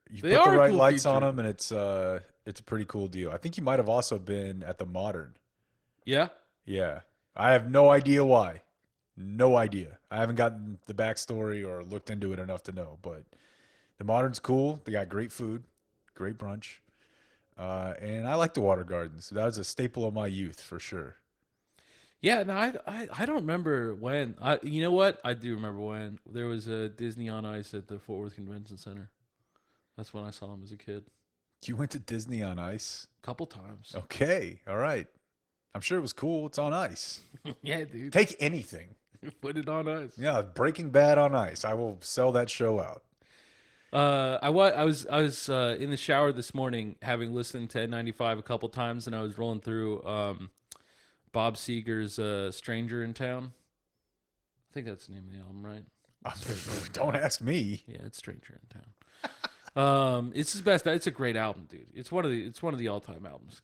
You they put the right cool lights feature. on them and it's uh it's a pretty cool deal. I think you might have also been at the modern. Yeah. Yeah. I have no idea why. No idea. I haven't gotten the backstory or looked into it enough to know, but the modern's cool. They got great food, great brunch. Uh, and I like the water gardens. That was a staple of my youth for sure. Yeah, no, I, I I don't remember when. I you know what I do remember when there was a Disney on Ice at the Fort Worth Convention Center. That's when I saw him as a kid. You went to Disney on Ice a couple times. Okay, all right. I'm sure it was cool. It's on ice. yeah, dude. Take anything. Put it on ice. Yeah, Breaking Bad on ice. I will sell that show out. Uh, I, I was I was uh, in the shower this morning, having listened to Ninety Five a couple times, and I was rolling through. Um, Bob Seger's uh, Stranger in Town. I think that's the name of the album, right? Uh, don't ask town. me. Yeah, it's Stranger in Town. um, it's the best. it's a great album, dude. It's one of the it's one of the all-time albums.